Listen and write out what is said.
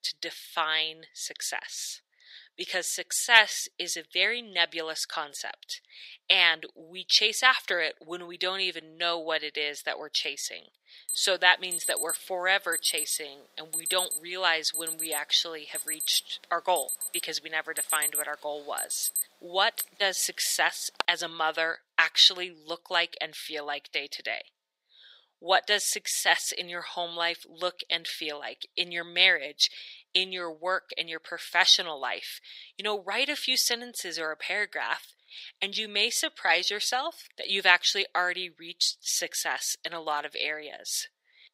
to define success. Because success is a very nebulous concept, and we chase after it when we don't even know what it is that we're chasing. So that means that we're forever chasing, and we don't realize when we actually have reached our goal because we never defined what our goal was. What does success as a mother actually look like and feel like day to day? What does success in your home life look and feel like in your marriage? In your work and your professional life, you know, write a few sentences or a paragraph, and you may surprise yourself that you've actually already reached success in a lot of areas.